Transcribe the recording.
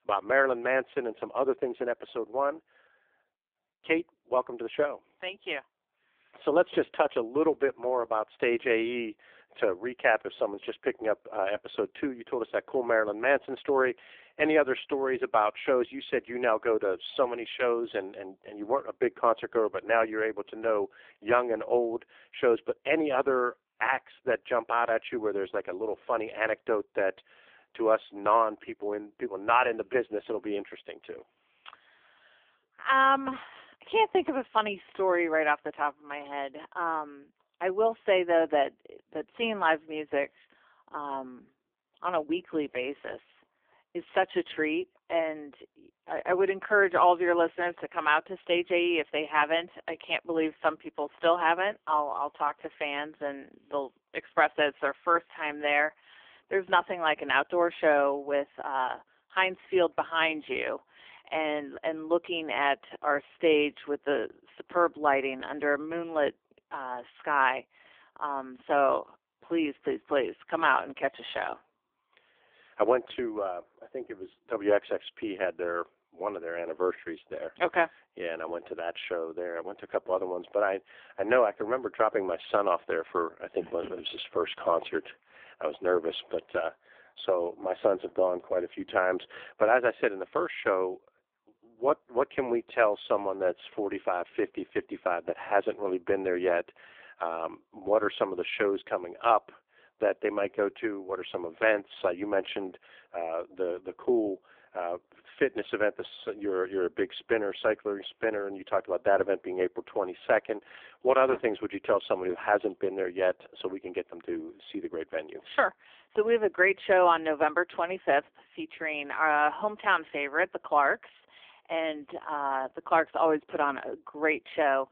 about Marilyn Manson and some other things in episode one. Kate, welcome to the show. Thank you so let's just touch a little bit more about stage a-e to recap if someone's just picking up uh, episode two you told us that cool marilyn manson story any other stories about shows you said you now go to so many shows and, and, and you weren't a big concert goer but now you're able to know young and old shows but any other acts that jump out at you where there's like a little funny anecdote that to us non-people in people not in the business it'll be interesting too. Um, I can't think of a funny story right off the top of my head. Um, I will say though that that seeing live music, um, on a weekly basis is such a treat. And I, I would encourage all of your listeners to come out to Stage AE if they haven't. I can't believe some people still haven't. I'll I'll talk to fans and they'll express that it's their first time there. There's nothing like an outdoor show with uh, Heinz Field behind you, and and looking at our stage with the superb lighting under a moonlit uh, sky. Um, so please, please, please come out and catch a show. I went to uh, I think it was WXXP had their one of their anniversaries there. Okay. Yeah. And I went to that show there. I went to a couple other ones, but I, I know I can remember dropping my son off there for, I think when it was his first concert. I was nervous, but uh, so my sons have gone quite a few times, but as I said in the first show, what, what can we tell someone that's 45, 50, 55 that hasn't really been there yet? Um, what are some of the shows coming up? That they might go to what are some events uh, you mentioned uh, the the cool uh, fitness event you 're you're a big spinner cycling spinner, and you talked about that event being april twenty second What sure. other things would you tell someone who hasn't been there yet so we can get them to see the great venue? Sure, so we have a great show on november twenty fifth featuring our hometown favorite the Clarks, and uh, the Clarks always put on a great show.